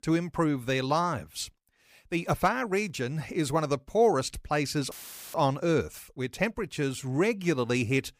to improve their lives. The Afar region is one of the poorest places on earth where temperatures regularly hit